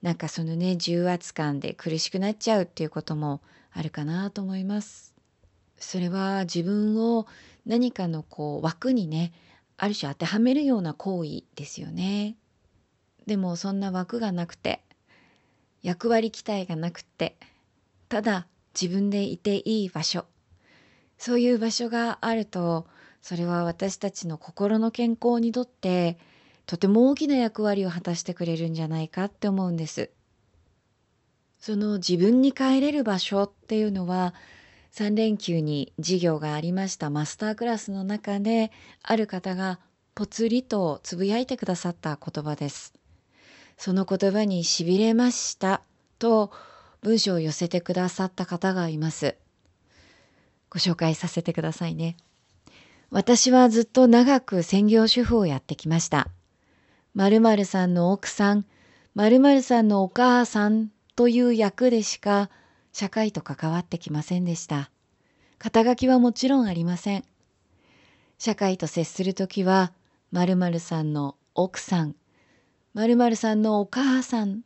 なんかそのね。重圧感で苦しくなっちゃうっていうこともあるかなと思います。それは自分を何かのこう枠にね。ある種当てはめるような行為ですよね。でもそんな枠がなくて役割期待がなくてただ自分でいていい場所そういう場所があるとそれは私たちの心の健康にとってとても大きな役割を果たしてくれるんじゃないかって思うんです。その自分に変えれる場所っていうのは3連休に授業がありましたマスタークラスの中である方がぽつりとつぶやいてくださった言葉です。その言葉に痺れましたと文章を寄せてくださった方がいますご紹介させてくださいね私はずっと長く専業主婦をやってきましたまるさんの奥さんまるさんのお母さんという役でしか社会と関わってきませんでした肩書きはもちろんありません社会と接するときはまるさんの奥さん〇〇さんのお母さん